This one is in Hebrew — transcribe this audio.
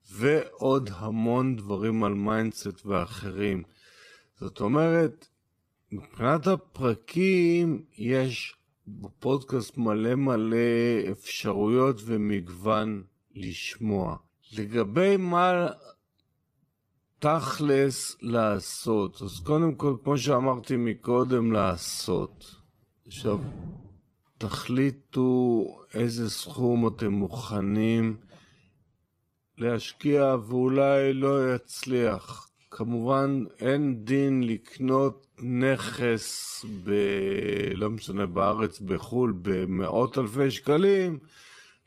ועוד המון דברים על מיינדסט ואחרים זאת אומרת מבחינת הפרקים יש בפודקאסט מלא מלא אפשרויות ומגוון לשמוע לגבי מה תכלס לעשות אז קודם כל כמו שאמרתי מקודם לעשות. עכשיו תחליטו איזה סכום אתם מוכנים להשקיע ואולי לא יצליח כמובן אין דין לקנות נכס ב... לא משנה בארץ בחול במאות אלפי שקלים